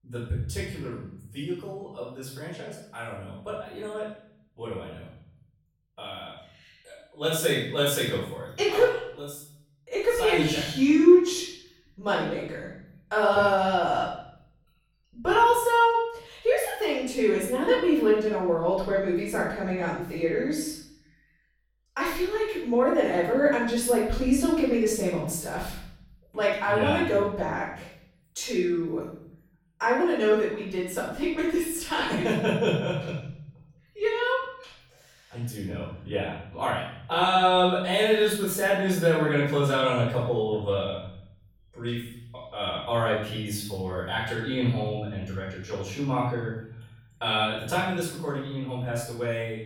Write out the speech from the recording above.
The particular vehicle of this franchise, I don't know, but you know what? What do I know? Uh, let's say, let's say, go for it. It could. Uh, let's. It could sign be the a check. huge moneymaker. Uh. Yeah. But also, here's the thing too: is now that we've lived in a world where movies aren't coming out in theaters, I feel like more than ever, I'm just like, please don't give me the same old stuff. Like, I yeah. want to go back to, I want to know that we did something with this time. you know, I do know. Yeah. All right. Um, and it is with sad news that we're going to close out on a couple of uh, brief. Uh, RIPs for actor Ian Holm and director Joel Schumacher. Uh, at the time of this recording, Ian Holm passed away,